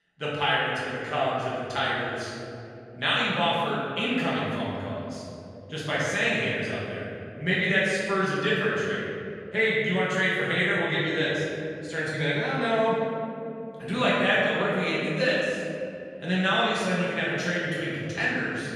the pirates or the cubs or the tigers now you've offered incoming phone calls, just by saying "haters out there." Maybe that spurs a different trade. Hey, do you want to trade for Hater? We'll give you this. Stern's gonna be like, "Well, oh, no, I do like that though." What if we gave you this? And then now, all of a sudden, you can have a trade between contenders